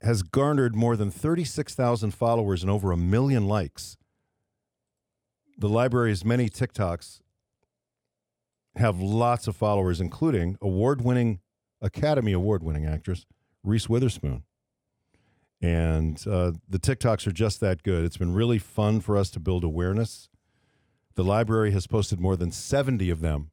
has garnered more than 36,000 followers and over a million likes. The library's many TikToks have lots of followers including award-winning Academy Award-winning actress Reese Witherspoon. And uh, the TikToks are just that good. It's been really fun for us to build awareness. The library has posted more than 70 of them